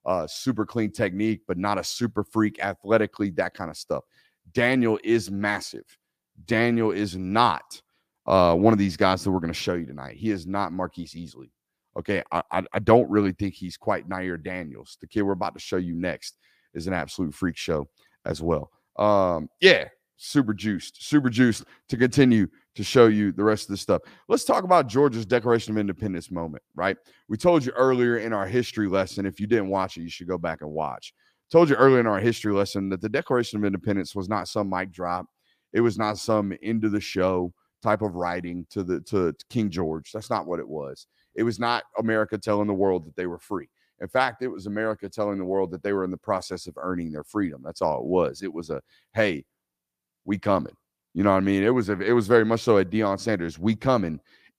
uh, super clean technique, but not a super freak athletically, that kind of stuff. Daniel is massive. Daniel is not uh, one of these guys that we're going to show you tonight. He is not Marquise Easley. Okay. I, I, I don't really think he's quite Nair Daniels. The kid we're about to show you next is an absolute freak show as well. Um, yeah super juiced super juiced to continue to show you the rest of the stuff let's talk about georgia's declaration of independence moment right we told you earlier in our history lesson if you didn't watch it you should go back and watch I told you earlier in our history lesson that the declaration of independence was not some mic drop it was not some end of the show type of writing to the to, to king george that's not what it was it was not america telling the world that they were free in fact it was america telling the world that they were in the process of earning their freedom that's all it was it was a hey we coming you know what i mean it was it was very much so at Deion sanders we coming